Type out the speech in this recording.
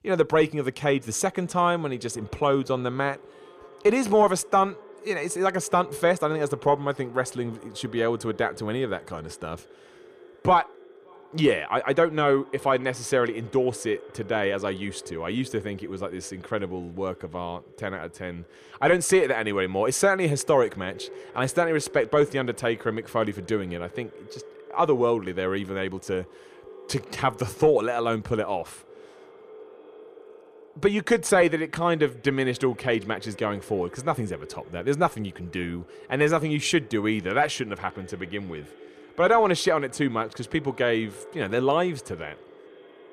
You know, the breaking of the cage the second time when he just implodes on the mat—it is more of a stunt. You know, it's like a stunt fest. I don't think that's the problem. I think wrestling should be able to adapt to any of that kind of stuff. But. Yeah, I, I don't know if I'd necessarily endorse it today as I used to. I used to think it was like this incredible work of art, 10 out of 10. I don't see it that anywhere anymore. It's certainly a historic match, and I certainly respect both The Undertaker and Mick Foley for doing it. I think it just otherworldly they were even able to to have the thought, let alone pull it off. But you could say that it kind of diminished all cage matches going forward because nothing's ever topped that. There's nothing you can do, and there's nothing you should do either. That shouldn't have happened to begin with. But I don't want to shit on it too much because people gave you know, their lives to that.